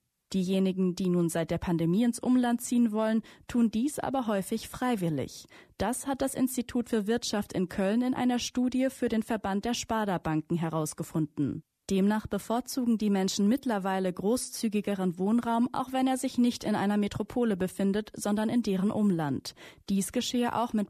Diejenigen, die nun seit der Pandemie ins Umland ziehen wollen, tun dies aber häufig freiwillig. Das hat das Institut für Wirtschaft in Köln in einer Studie für den Verband der Sparda-Banken herausgefunden. Demnach bevorzugen die Menschen mittlerweile großzügigeren Wohnraum, auch wenn er sich nicht in einer Metropole befindet, sondern in deren Umland. Dies geschehe auch mit